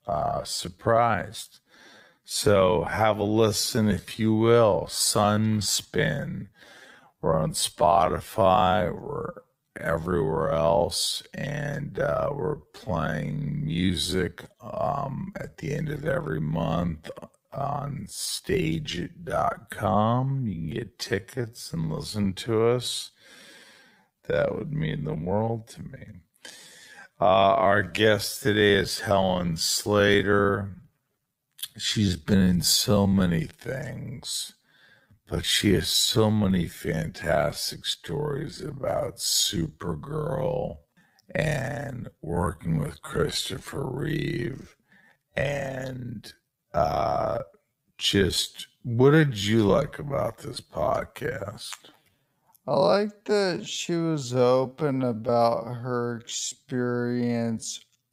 uh, surprised. So have a listen, if you will. Sunspin. We're on Spotify, we're everywhere else. And uh, we're playing music um, at the end of every month on stageit.com. You can get tickets and listen to us. That would mean the world to me. Uh, our guest today is Helen Slater. She's been in so many things. But she has so many fantastic stories about Supergirl and working with Christopher Reeve and uh, just what did you like about this podcast? I like that she was open about her experience